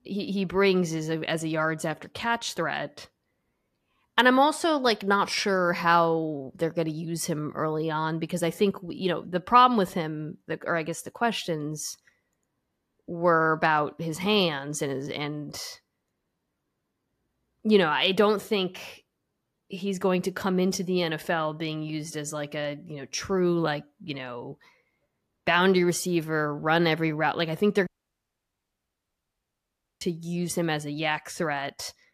he, he brings is a, as a yards after catch threat and i'm also like not sure how they're going to use him early on because i think you know the problem with him or i guess the questions were about his hands and his and you know i don't think He's going to come into the n f l being used as like a you know true like you know boundary receiver run every route like I think they're to use him as a yak threat